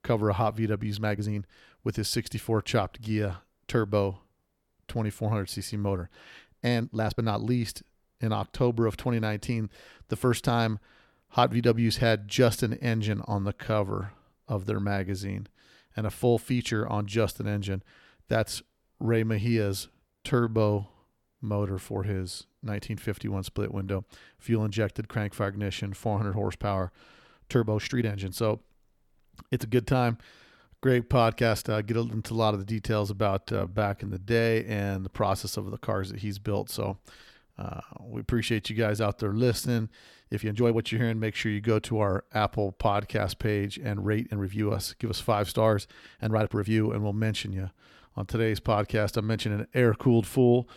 cover of hot vws magazine with his 64 chopped gia turbo 2400 cc motor and last but not least in october of 2019 the first time hot vws had just an engine on the cover of their magazine and a full feature on just an engine. That's Ray Mejia's turbo motor for his 1951 split window, fuel injected crank fire ignition, 400 horsepower turbo street engine. So it's a good time. Great podcast. Uh, get into a lot of the details about uh, back in the day and the process of the cars that he's built. So uh, we appreciate you guys out there listening. If you enjoy what you're hearing, make sure you go to our Apple podcast page and rate and review us. Give us five stars and write up a review, and we'll mention you. On today's podcast, I mentioned an air cooled fool